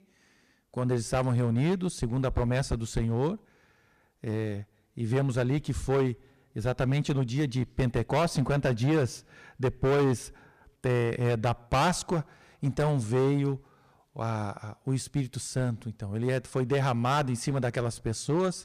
quando eles estavam reunidos, segundo a promessa do Senhor, é, e vemos ali que foi. Exatamente no dia de Pentecostes, 50 dias depois de, é, da Páscoa, então veio a, a, o Espírito Santo. Então, ele é, foi derramado em cima daquelas pessoas